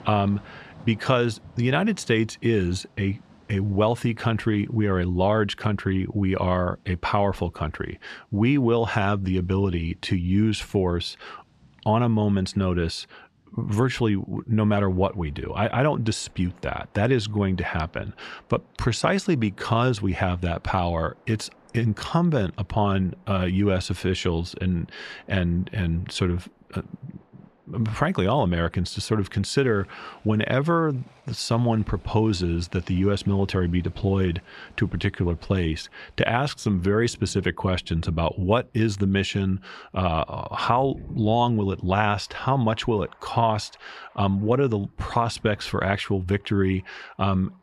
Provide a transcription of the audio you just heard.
Um, because the United States is a, a wealthy country, we are a large country, we are a powerful country. We will have the ability to use force on a moment's notice. Virtually, no matter what we do, I, I don't dispute that that is going to happen. But precisely because we have that power, it's incumbent upon uh, U.S. officials and and and sort of. Uh, Frankly, all Americans to sort of consider whenever someone proposes that the US military be deployed to a particular place to ask some very specific questions about what is the mission, uh, how long will it last, how much will it cost, um, what are the prospects for actual victory. Um,